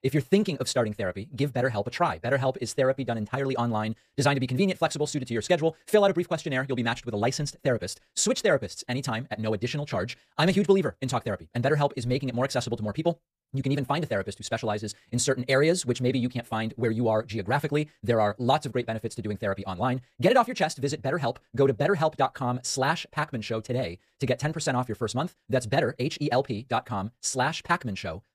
If you're thinking of starting therapy, give BetterHelp a try. BetterHelp is therapy done entirely online, designed to be convenient, flexible, suited to your schedule. Fill out a brief questionnaire, you'll be matched with a licensed therapist. Switch therapists anytime at no additional charge. I'm a huge believer in talk therapy, and BetterHelp is making it more accessible to more people you can even find a therapist who specializes in certain areas which maybe you can't find where you are geographically there are lots of great benefits to doing therapy online get it off your chest visit betterhelp go to betterhelp.com slash pacman show today to get 10% off your first month that's com slash pacman show